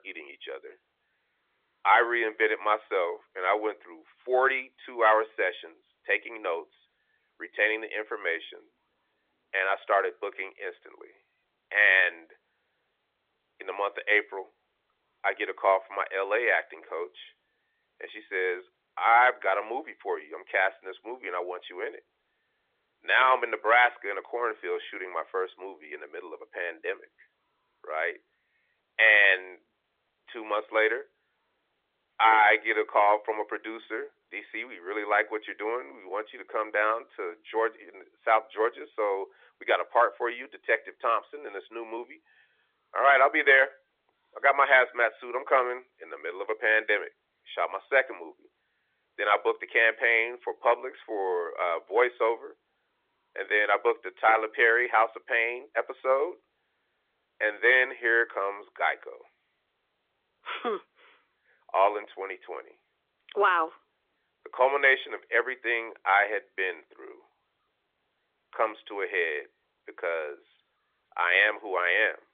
eating each other, I reinvented myself and I went through 42 hour sessions, taking notes, retaining the information, and I started booking instantly. And in the month of April, i get a call from my la acting coach and she says i've got a movie for you i'm casting this movie and i want you in it now i'm in nebraska in a cornfield shooting my first movie in the middle of a pandemic right and two months later i get a call from a producer dc we really like what you're doing we want you to come down to georgia in south georgia so we got a part for you detective thompson in this new movie all right i'll be there I got my hazmat suit. I'm coming in the middle of a pandemic. Shot my second movie. Then I booked a campaign for Publix for uh, voiceover. And then I booked a Tyler Perry House of Pain episode. And then here comes Geico. Hmm. All in 2020. Wow. The culmination of everything I had been through comes to a head because I am who I am.